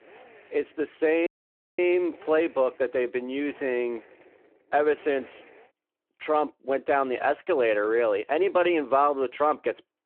It's the same playbook that they've been using ever since Trump went down the escalator. Really, anybody involved with Trump gets